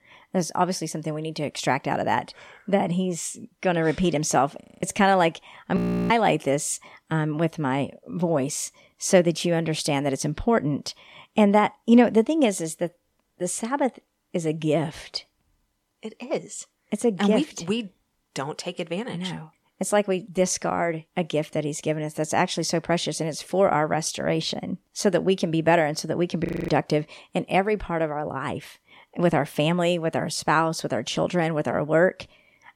There's obviously something we need to extract out of that that he's going to repeat himself. It's kind of like I'm highlight this um, with my voice so that you understand that it's important and that you know the thing is is that the Sabbath is a gift. It is. It's a and gift. We, we don't take advantage. No. It's like we discard a gift that He's given us that's actually so precious and it's for our restoration so that we can be better and so that we can be productive in every part of our life with our family, with our spouse, with our children, with our work.